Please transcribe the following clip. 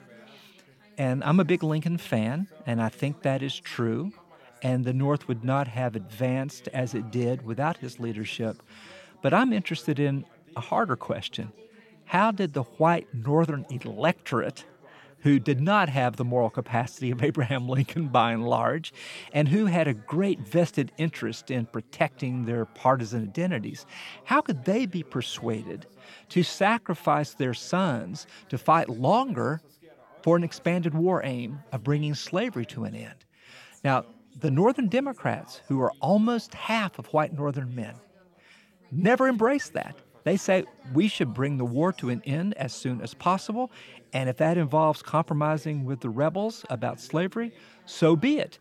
And I'm a big Lincoln fan, and I think that is true, and the North would not have advanced as it did without his leadership. But I'm interested in a harder question How did the white Northern electorate? Who did not have the moral capacity of Abraham Lincoln by and large, and who had a great vested interest in protecting their partisan identities, how could they be persuaded to sacrifice their sons to fight longer for an expanded war aim of bringing slavery to an end? Now, the Northern Democrats, who are almost half of white Northern men, never embraced that. They say we should bring the war to an end as soon as possible, and if that involves compromising with the rebels about slavery, so be it.